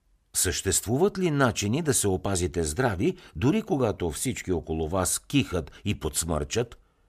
Съществуват ли начини да се опазите здрави, дори когато всички около вас кихат и подсмърчат?